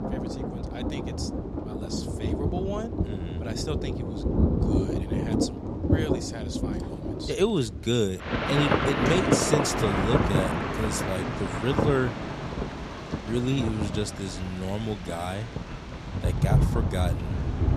favorite sequence i think it's my less favorable one mm-hmm. but i still think it was good and it had some really satisfying moments yeah, it was good and it, it made sense to look at because like the riddler Really, it was just this normal guy that got forgotten